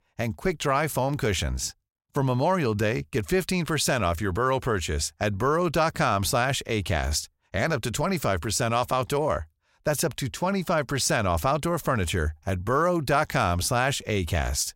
and quick-dry foam cushions. For Memorial Day, get 15% off your Burrow purchase at burrow.com/acast, and up to 25% off outdoor. That's up to 25% off outdoor furniture at burrow.com/acast